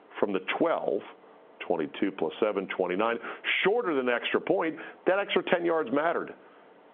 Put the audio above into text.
from the 12, 22 plus 7, 29, shorter than an extra point, that extra 10 yards mattered.